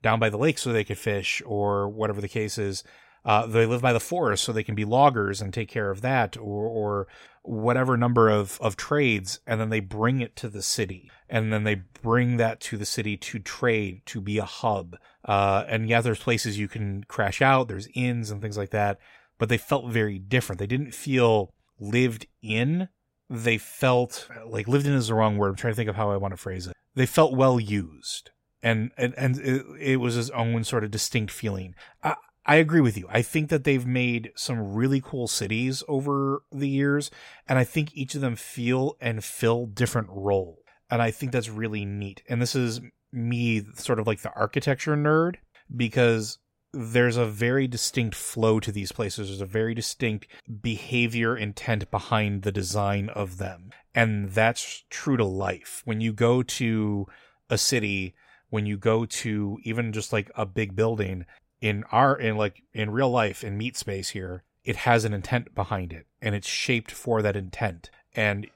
down by the lake so they could fish or whatever the case is uh, they live by the forest so they can be loggers and take care of that or, or whatever number of, of trades. And then they bring it to the city and then they bring that to the city to trade, to be a hub. Uh, and yeah, there's places you can crash out. There's inns and things like that, but they felt very different. They didn't feel lived in. They felt like lived in is the wrong word. I'm trying to think of how I want to phrase it. They felt well used and, and, and it, it was his own sort of distinct feeling. I, I agree with you. I think that they've made some really cool cities over the years. And I think each of them feel and fill different role. And I think that's really neat. And this is me sort of like the architecture nerd because there's a very distinct flow to these places. There's a very distinct behavior intent behind the design of them. And that's true to life. When you go to a city, when you go to even just like a big building, in our in like in real life in meat space here, it has an intent behind it, and it's shaped for that intent and